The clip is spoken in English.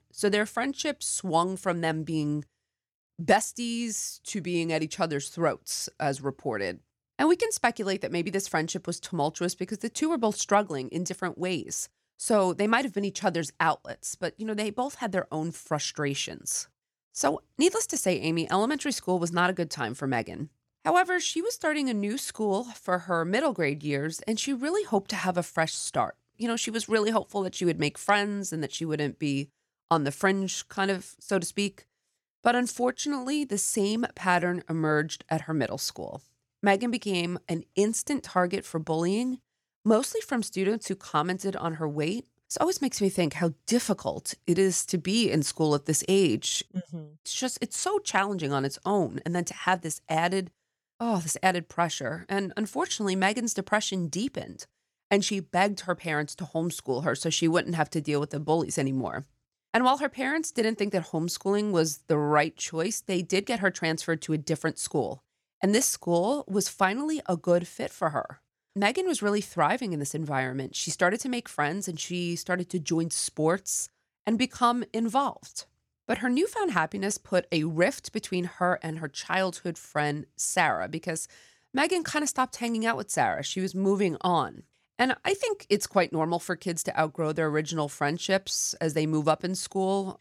So their friendship swung from them being besties to being at each other's throats, as reported. And we can speculate that maybe this friendship was tumultuous because the two were both struggling in different ways. So they might have been each other's outlets, but you know, they both had their own frustrations. So, needless to say, Amy, elementary school was not a good time for Megan. However, she was starting a new school for her middle grade years, and she really hoped to have a fresh start. You know, she was really hopeful that she would make friends and that she wouldn't be on the fringe, kind of, so to speak. But unfortunately, the same pattern emerged at her middle school. Megan became an instant target for bullying, mostly from students who commented on her weight. This always makes me think how difficult it is to be in school at this age. Mm -hmm. It's just, it's so challenging on its own. And then to have this added, Oh, this added pressure. And unfortunately, Megan's depression deepened and she begged her parents to homeschool her so she wouldn't have to deal with the bullies anymore. And while her parents didn't think that homeschooling was the right choice, they did get her transferred to a different school. And this school was finally a good fit for her. Megan was really thriving in this environment. She started to make friends and she started to join sports and become involved but her newfound happiness put a rift between her and her childhood friend Sarah because Megan kind of stopped hanging out with Sarah she was moving on and i think it's quite normal for kids to outgrow their original friendships as they move up in school